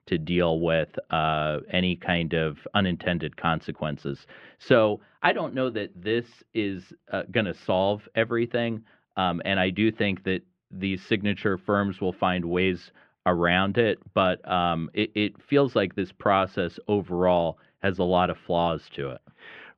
to deal with uh, any kind of unintended consequences. So I don't know that this is uh, going to solve everything. Um, and I do think that these signature firms will find ways around it, but um, it, it feels like this process overall has a lot of flaws to it.